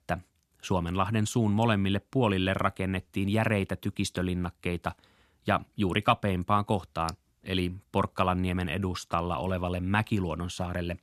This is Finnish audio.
Suomenlahden suun molemmille puolille rakennettiin järeitä tykistölinnakkeita ja juuri kapeimpaan kohtaan eli Porkkalanniemen edustalla olevalle Mäkiluodon saarelle